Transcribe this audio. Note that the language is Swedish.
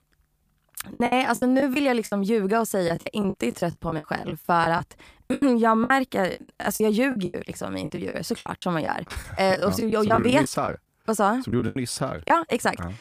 Nej, alltså nu vill jag liksom ljuga och säga Att jag inte är trött på mig själv För att jag märker Alltså jag ljuger ju liksom i intervjuer Såklart som man gör Som du gjorde nyss här Ja, exakt